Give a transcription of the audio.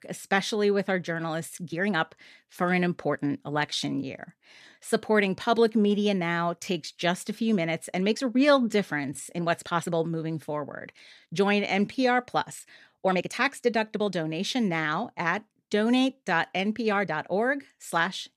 especially with our journalists gearing up for an important election year. Supporting public media now takes just a few minutes and makes a real difference in what's possible moving forward. Join NPR Plus or make a tax-deductible donation now at